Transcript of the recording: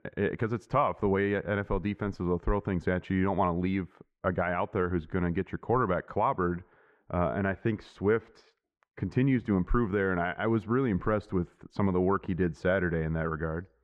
because it, it's tough the way nfl defenses will throw things at you you don't want to leave a guy out there who's going to get your quarterback clobbered uh, and i think swift continues to improve there and I, I was really impressed with some of the work he did saturday in that regard